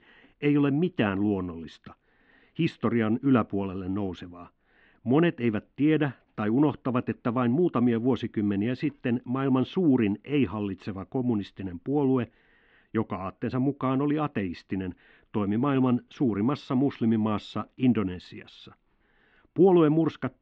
ei ole mitään luonnollista, historian yläpuolelle nousevaa. Monet eivät tiedä tai unohtavat, että vain muutamia vuosikymmeniä sitten maailman suurin ei-hallitseva kommunistinen puolue, joka aatteensa mukaan oli ateistinen, toimi maailman suurimmassa muslimimaassa Indonesiassa. Puolue